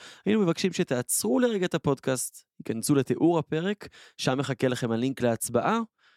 היינו מבקשים שתעצרו לרגע את הפודקאסט, כנסו לתיאור הפרק, שם מחכה לכם הלינק להצבעה.